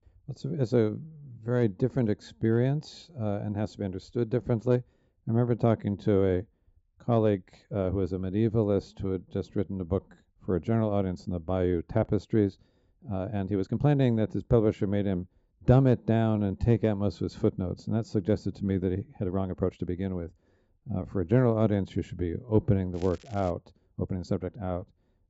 it's a very different experience uh, and has to be understood differently. I remember talking to a colleague uh, who is a medievalist who had just written a book for a general audience in the Bayou Tapestries, uh, and he was complaining that his publisher made him dumb it down and take out most of his footnotes, and that suggested to me that he had a wrong approach to begin with. Uh, for a general audience, you should be opening the work out, opening the subject out,